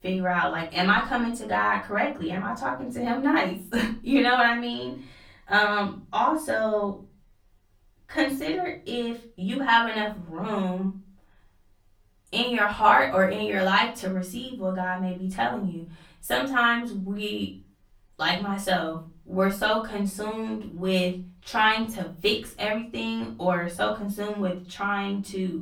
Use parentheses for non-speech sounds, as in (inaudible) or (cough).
figure out like am i coming to god correctly am i talking to him nice (laughs) you know what i mean um also consider if you have enough room in your heart or in your life to receive what god may be telling you Sometimes we, like myself, we're so consumed with trying to fix everything or so consumed with trying to